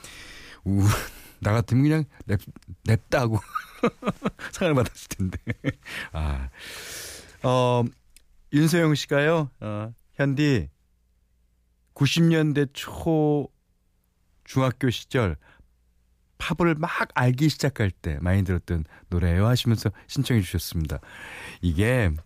우, 나 같은 그냥 냅다고 상을 받았을 텐데, 아, 어. 윤서영씨가요. 어, 현디 90년대 초 중학교 시절 팝을 막 알기 시작할 때 많이 들었던 노래예요 하시면서 신청해 주셨습니다. 이게